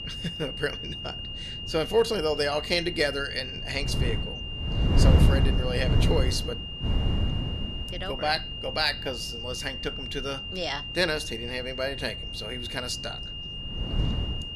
apparently not, so unfortunately though, they all came together in Hank's vehicle, so Fred didn't really have a choice but get go over. back, go back, cause unless Hank took him to the yeah. dentist, he didn't have anybody to take him, so he was kind of stuck,